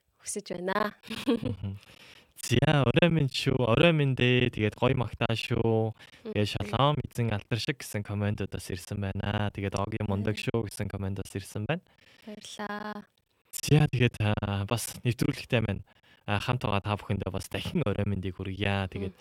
үсэж байна. Зя орой минь шүү орой минь дэ тэгээд гой мактаа шүү тэгээд салам эзэн алдар шиг гэсэн комментодос ирсэн байнаа тэгээд огийн мундаг шүү гэсэн комментодос ирсэн байна боорлаа зя тэгээд бас нэвтрүүлэгтэй байна а хамт ога та бүхэндээ бас дахин орой минь дэг үргэеа тэгээд